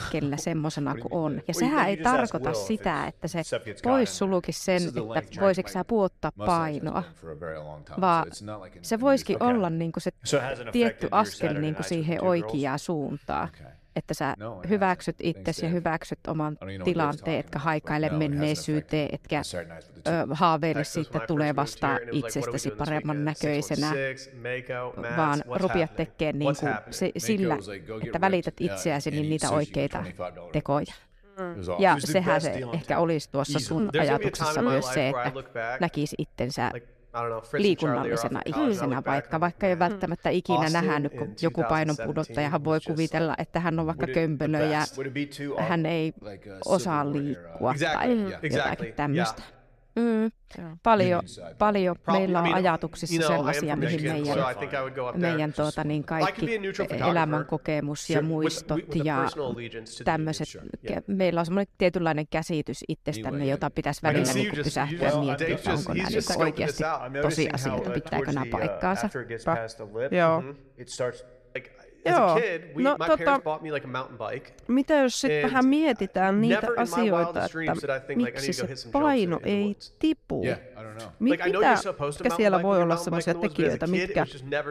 semmosena kuin on. Ja sehän ei tarkoita sitä, että se pois sulukin sen, että voisiko sä puuttaa painoa, vaan se voisikin olla niinku se tietty askel niinku siihen oikeaan suuntaan, että sä hyväksyt itsesi ja hyväksyt oman tilanteen, etkä haikaile menneisyyteen, etkä haaveile siitä tulevasta itsestäsi paremman näköisenä. Vaan rupia tekemään niinku sillä että välität itseäsi niin niitä oikeita tekoja. Mm. Ja sehän se ehkä olisi tuossa sun mm. ajatuksessa mm. myös se, että näkisi itsensä liikunnallisena mm. ihmisenä, vaikka vaikka ei välttämättä mm. ikinä nähnyt, kun joku painon pudottajahan voi kuvitella, että hän on vaikka kömpelö ja hän ei osaa liikkua tai mm. jotakin tämmöistä. Mm. Paljon, paljon meillä on ajatuksissa sellaisia, mihin meidän, meidän tuota, niin kaikki elämän kokemus ja muistot ja tämmöiset. Meillä on semmoinen tietynlainen käsitys itsestämme, jota pitäisi välillä niin pysähtyä ja miettiä, että onko mm, nämä niin oikeasti tosiasioita, Kyllä. pitääkö nämä paikkaansa. Pä. Joo. Joo. No tota, mitä jos sitten vähän mietitään niitä asioita, että miksi se paino ei tipu? Mit- mitä, mitkä siellä voi olla semmoisia tekijöitä, mitkä